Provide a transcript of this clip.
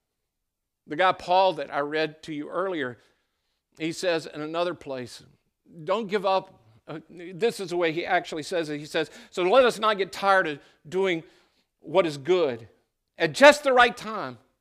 The guy Paul that I read to you earlier, he says in another place don't give up. This is the way he actually says it. He says, so let us not get tired of doing what is good. At just the right time,